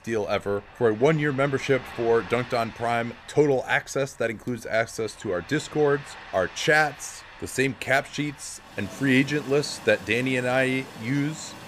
deal ever for a one year membership for Dunked On Prime total access that includes access to our discords, our chats, the same cap sheets and free agent lists that Danny and I use,